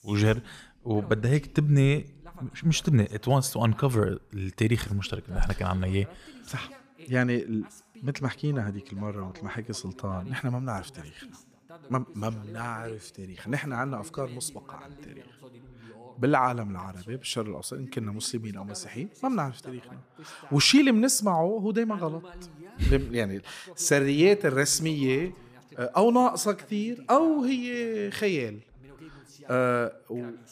وجر وبدها هيك تبني مش, مش تبني ات wants تو انكفر التاريخ المشترك اللي نحن كان عندنا اياه صح يعني مثل ما حكينا هذيك المره مثل ما حكي سلطان نحن ما بنعرف تاريخنا ما بنعرف تاريخ نحن عنا افكار مسبقه عن التاريخ بالعالم العربي بالشرق الاوسط ان كنا مسلمين او مسيحيين ما بنعرف تاريخنا والشيء اللي بنسمعه هو دائما غلط يعني السريات الرسميه او ناقصه كثير او هي خيال